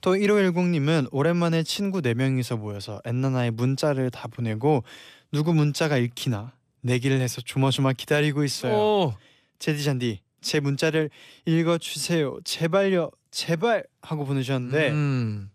님은 오랜만에 친구 4명이서 네 모여서 엔나나의 문자를 다 보내고 누구 문자가 읽히나 내기를 해서 조마조마 기다리고 있어요. 오. 제디 잔디. 제 문자를 읽어 주세요. 제발요. 제발 하고 보내셨는데. 음.